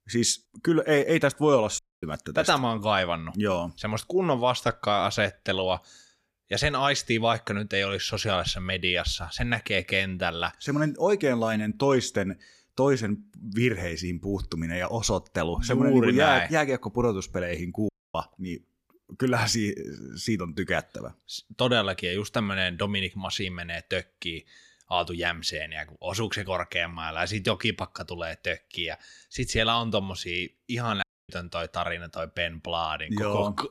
Siis kyllä ei, ei tästä voi olla syttymättä tästä. Tätä mä oon kaivannut. Joo. Semmoista kunnon vastakkainasettelua. Ja sen aistii vaikka nyt ei olisi sosiaalisessa mediassa. Sen näkee kentällä. Semmoinen oikeanlainen toisten toisen virheisiin puuttuminen ja osottelu semmoinen jää, jääkiekko pudotuspeleihin kuuluva, niin kyllä si- siitä on tykättävä. Todellakin, ja just tämmöinen Dominic Masi menee tökkiin Aatu Jämseen, ja osuukse se korkeammalla, ja sitten jokipakka tulee tökkiä sitten siellä on tommosia ihan älytön toi tarina, toi Ben Bladin, Joo. koko k-